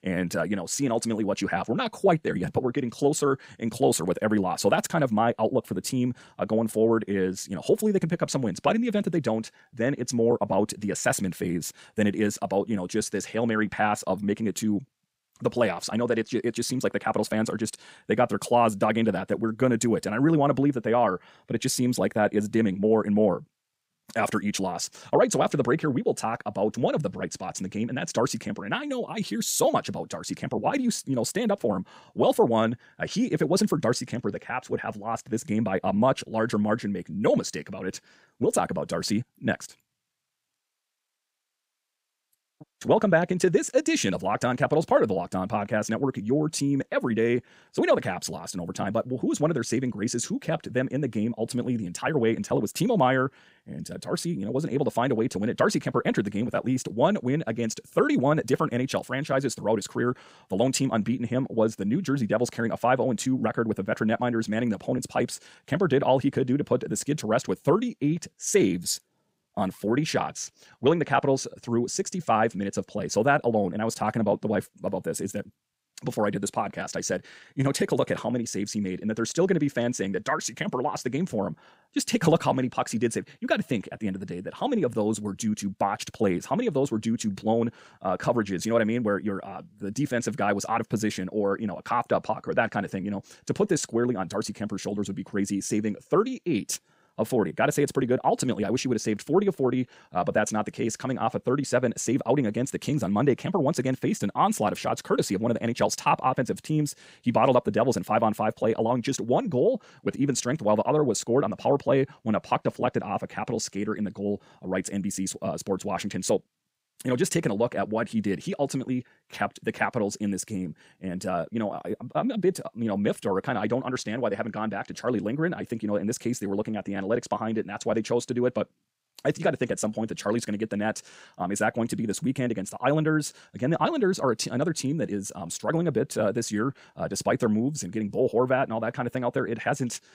and, uh, you know, seeing ultimately what you have. We're not quite there yet, but we're getting closer and closer with every loss. So that's kind of my outlook for the team uh, going forward is, you know, hopefully they can pick up some wins. But in the event that they don't, then it's more about the assessment phase than it is about, you know, just this Hail Mary pass of making it to the playoffs. I know that it's it just seems like the Capitals fans are just they got their claws dug into that that we're going to do it and I really want to believe that they are, but it just seems like that is dimming more and more after each loss. All right, so after the break here we will talk about one of the bright spots in the game and that's Darcy Camper and I know I hear so much about Darcy Camper. Why do you, you know, stand up for him? Well, for one, uh, he, if it wasn't for Darcy Kemper, the Caps would have lost this game by a much larger margin. Make no mistake about it. We'll talk about Darcy next. Welcome back into this edition of Locked On Capitals, part of the Locked On Podcast Network, your team every day. So we know the Caps lost in overtime, but well, who was one of their saving graces who kept them in the game ultimately the entire way until it was Timo Meyer and uh, Darcy. You know wasn't able to find a way to win it. Darcy Kemper entered the game with at least one win against 31 different NHL franchises throughout his career. The lone team unbeaten, him was the New Jersey Devils, carrying a 5-0-2 record with the veteran netminders manning the opponents' pipes. Kemper did all he could do to put the skid to rest with 38 saves on 40 shots, willing the Capitals through 65 minutes of play. So, that alone, and I was talking about the wife about this, is that before I did this podcast, I said, you know, take a look at how many saves he made, and that there's still going to be fans saying that Darcy Kemper lost the game for him. Just take a look how many pucks he did save. You got to think at the end of the day that how many of those were due to botched plays, how many of those were due to blown uh, coverages. You know what I mean? Where your uh, the defensive guy was out of position, or you know, a coughed up puck, or that kind of thing. You know, to put this squarely on Darcy Kemper's shoulders would be crazy. Saving thirty eight of 40 gotta say it's pretty good ultimately i wish he would have saved 40 of 40 uh, but that's not the case coming off a 37 save outing against the kings on monday kemper once again faced an onslaught of shots courtesy of one of the nhl's top offensive teams he bottled up the devils in 5 on 5 play allowing just one goal with even strength while the other was scored on the power play when a puck deflected off a capital skater in the goal writes nbc uh, sports washington so you know, just taking a look at what he did, he ultimately kept the capitals in this game. And, uh, you know, I, I'm, I'm a bit, you know, miffed or kind of I don't understand why they haven't gone back to Charlie Lindgren. I think, you know, in this case, they were looking at the analytics behind it and that's why they chose to do it. But I th- you got to think at some point that Charlie's going to get the net. Um, is that going to be this weekend against the Islanders? Again, the Islanders are a t- another team that is um, struggling a bit uh, this year, uh, despite their moves and getting Bo Horvat and all that kind of thing out there. It hasn't